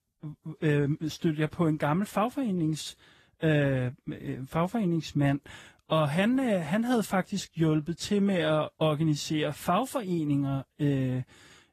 øh, støttede jeg på en gammel fagforenings, øh, fagforeningsmand, og han, øh, han havde faktisk hjulpet til med at organisere fagforeninger